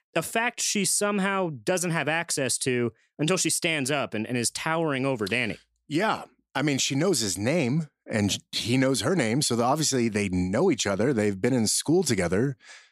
a fact she somehow doesn't have access to until she stands up and, and is towering over Danny. Yeah. I mean, she knows his name and he knows her name. So obviously they know each other. They've been in school together.